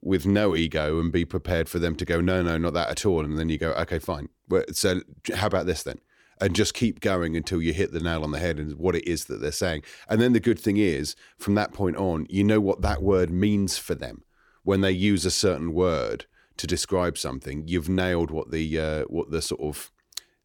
with no ego and be prepared for them to go no no not that at all and then you go okay fine so how about this then and just keep going until you hit the nail on the head and what it is that they're saying and then the good thing is from that point on you know what that word means for them when they use a certain word to describe something you've nailed what the uh, what the sort of